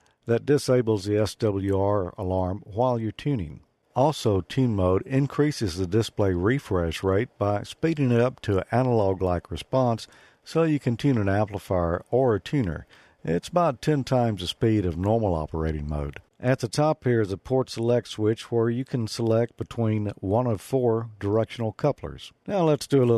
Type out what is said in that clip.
that disables the SWR alarm while you're tuning. Also tune mode increases the display refresh rate by speeding it up to an analog-like response so you can tune an amplifier or a tuner. It's about 10 times the speed of normal operating mode. At the top here is a port select switch where you can select between one of four directional couplers. Now let's do a